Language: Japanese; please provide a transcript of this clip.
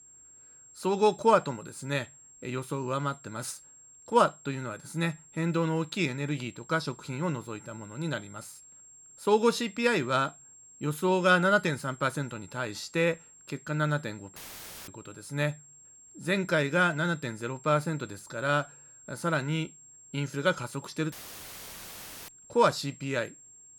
。総合コアともですね、予想を上回ってます。コアというのはですね、変動の大きいエネルギーとか食品を除いたものになります。総合 CPI は予想が7.3%に対して、結果いうことですね。前回が7.0%ですから、さらにインフレが加速している。コア CPI